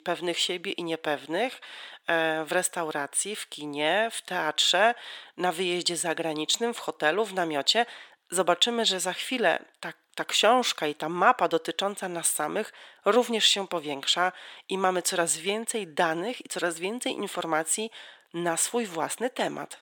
pewnych siebie i niepewnych w restauracji, w kinie, w teatrze, na wyjeździe zagranicznym, w hotelu, w namiocie zobaczymy, że za chwilę ta, ta książka i ta mapa dotycząca nas samych również się powiększa, i mamy coraz więcej danych i coraz więcej informacji na swój własny temat.